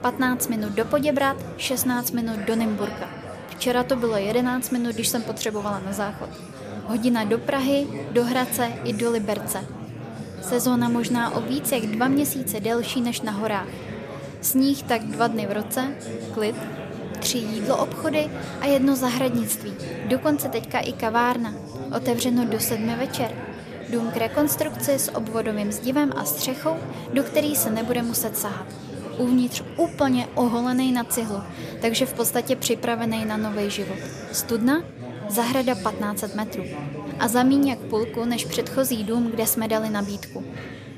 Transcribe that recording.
15 minut do Poděbrat, 16 minut do Nymburka. Včera to bylo 11 minut, když jsem potřebovala na záchod. Hodina do Prahy, do Hradce i do Liberce. Sezóna možná o více jak dva měsíce delší než na horách. Sníh tak dva dny v roce, klid, tři jídlo obchody a jedno zahradnictví. Dokonce teďka i kavárna. Otevřeno do sedmi večer. Dům k rekonstrukci s obvodovým zdivem a střechou, do který se nebude muset sahat. Uvnitř úplně oholený na cihlu, takže v podstatě připravený na nový život. Studna, zahrada 15 metrů a za k jak půlku než předchozí dům, kde jsme dali nabídku.